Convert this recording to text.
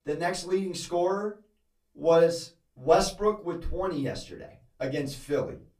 The next leading scorer was Westbrook with 20 yesterday against Philly.